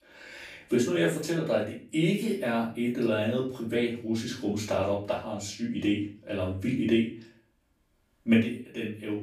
Hvis nu jeg fortæller dig, at det ikke er et eller andet privat russisk rumstartup, der har en syg idé, eller en vild idé, men det er den